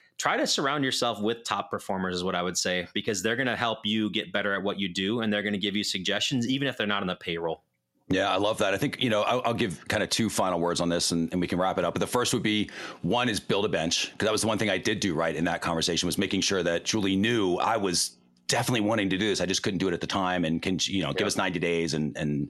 try to surround yourself with top performers is what i would say because they're going to help you get better at what you do and they're going to give you suggestions even if they're not on the payroll yeah i love that i think you know i'll, I'll give kind of two final words on this and, and we can wrap it up but the first would be one is build a bench because that was the one thing i did do right in that conversation was making sure that julie knew i was Definitely wanting to do this, I just couldn't do it at the time. And can you know give yeah. us ninety days, and and